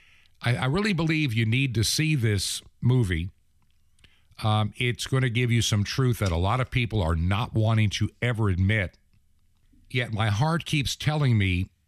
I really believe you need to see this movie. Um, it's going to give you some truth that a lot of people are not wanting to ever admit. Yet my heart keeps telling me